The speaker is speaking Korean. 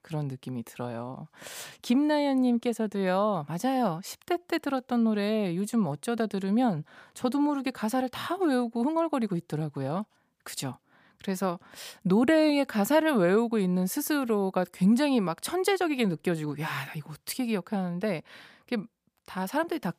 그런 느낌이 들어요 김나연님께서도요 맞아요 10대 때 들었던 노래 요즘 어쩌다 들으면 저도 모르게 가사를 다 외우고 흥얼거리고 있더라고요 그죠 그래서 노래의 가사를 외우고 있는 스스로가 굉장히 막 천재적이게 느껴지고 야나 이거 어떻게 기억하는데 그게 다, 사람들이 다